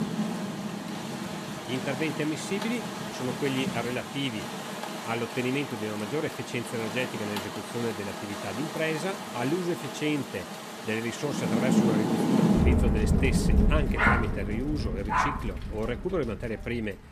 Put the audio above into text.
Gli interventi ammissibili sono quelli relativi. All'ottenimento di una maggiore efficienza energetica nell'esecuzione dell'attività d'impresa, all'uso efficiente delle risorse attraverso una riduzione dell'utilizzo delle stesse anche tramite il riuso, il riciclo o il recupero di materie prime